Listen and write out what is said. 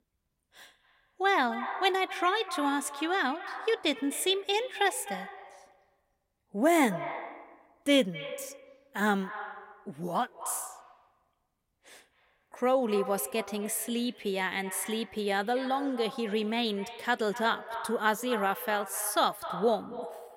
Well, when I tried to ask you out, you didn't seem interested. When didn't um what? Crowley was getting sleepier and sleepier the longer he remained cuddled up to Azirafel's soft warmth.